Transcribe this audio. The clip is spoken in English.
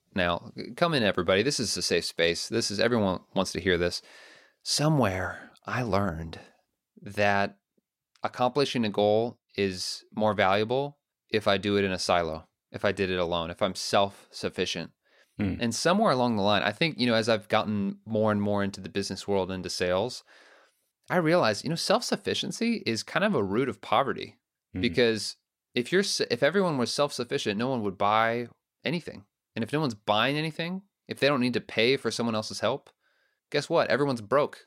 now come in everybody this is a safe space this is everyone wants to hear this somewhere i learned that accomplishing a goal is more valuable if i do it in a silo if i did it alone if i'm self sufficient and somewhere along the line, I think you know, as I've gotten more and more into the business world into sales, I realized you know, self sufficiency is kind of a root of poverty, mm-hmm. because if you're if everyone was self sufficient, no one would buy anything, and if no one's buying anything, if they don't need to pay for someone else's help, guess what? Everyone's broke.